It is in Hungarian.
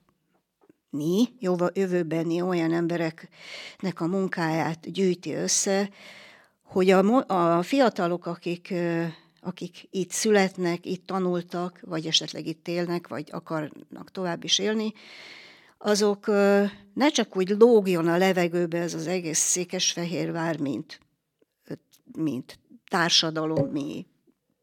mi, jövőbeni olyan embereknek a munkáját gyűjti össze, hogy a, a fiatalok, akik, akik itt születnek, itt tanultak, vagy esetleg itt élnek, vagy akarnak tovább is élni, azok ne csak úgy lógjon a levegőbe ez az egész Székesfehérvár, mint, mint társadalomi